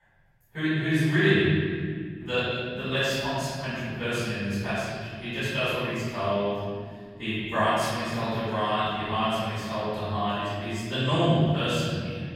who's really the, the less consequential person in this passage. He just does what he's told, he writes when he's told to write. he hides when he's told to hide. He's, he's the normal person here.